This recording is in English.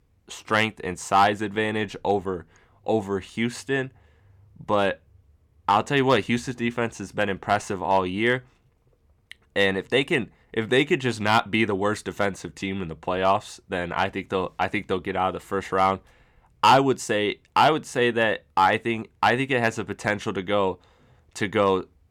strength and size advantage over over Houston but I'll tell you what Houston's defense has been impressive all year and if they can if they could just not be the worst defensive team in the playoffs then I think they'll I think they'll get out of the first round I would say I would say that I think I think it has the potential to go to go